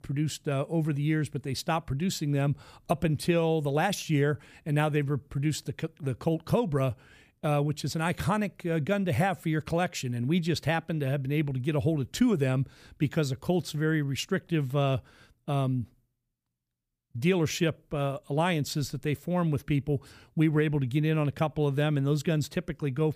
produced uh, over the years but they stopped producing them up until the last year and now they've produced the, co- the colt cobra uh, which is an iconic uh, gun to have for your collection. And we just happened to have been able to get a hold of two of them because of Colt's very restrictive uh, um, dealership uh, alliances that they form with people. We were able to get in on a couple of them, and those guns typically go